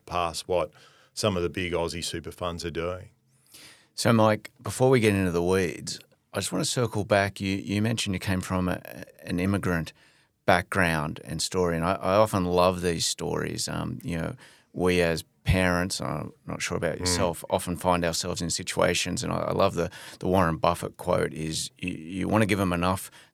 what some of the big Aussie super funds are doing. So, Mike, before we get into the weeds, I just want to circle back. You, you mentioned you came from a, an immigrant. Background and story, and I, I often love these stories. Um, you know, we as parents—I'm not sure about yourself—often mm. find ourselves in situations. And I, I love the, the Warren Buffett quote: "Is you, you want to give them enough